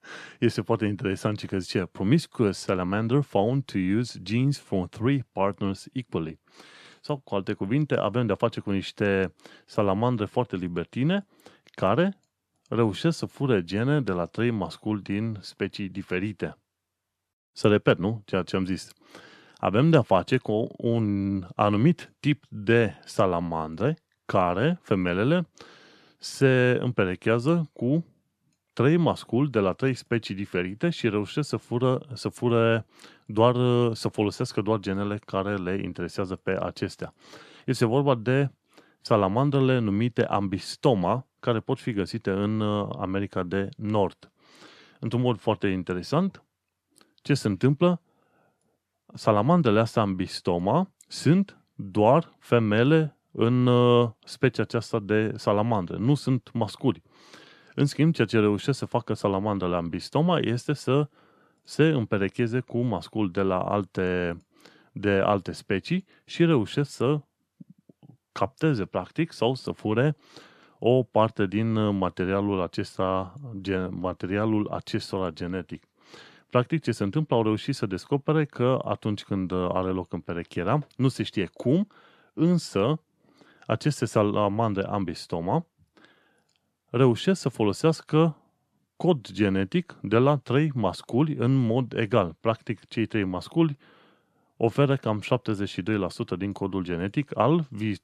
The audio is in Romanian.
este foarte interesant ce că zice Promiscuous salamander found to use genes from three partners equally. Sau, cu alte cuvinte, avem de-a face cu niște salamandre foarte libertine care reușesc să fură gene de la trei masculi din specii diferite. Să repet, nu? Ceea ce am zis. Avem de-a face cu un anumit tip de salamandre care, femelele, se împerechează cu trei mascul de la trei specii diferite și reușesc să fură... Să fure doar să folosească doar genele care le interesează pe acestea. Este vorba de salamandrele numite ambistoma, care pot fi găsite în America de Nord. Într-un mod foarte interesant, ce se întâmplă? Salamandrele astea ambistoma sunt doar femele în specia aceasta de salamandre, nu sunt masculi. În schimb, ceea ce reușesc să facă salamandrele ambistoma este să se împerecheze cu mascul de la alte, de alte specii și reușesc să capteze practic sau să fure o parte din materialul, acesta, gen, materialul acestora genetic. Practic ce se întâmplă au reușit să descopere că atunci când are loc în nu se știe cum, însă aceste salamandre ambistoma reușesc să folosească cod genetic de la trei masculi în mod egal. Practic, cei trei masculi oferă cam 72% din codul genetic al